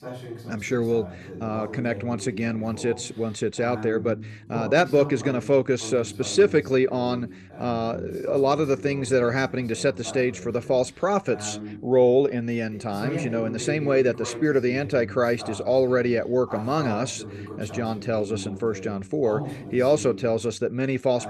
I'm sure we'll uh, connect once again once it's once it's out there. But uh, that book is going to focus uh, specifically on uh, a lot of the things that are happening to set the stage for the false prophets' role in the end times. You know, in the same way that the spirit of the Antichrist is already at work among us, as John tells us in 1 John 4, he also tells us that many false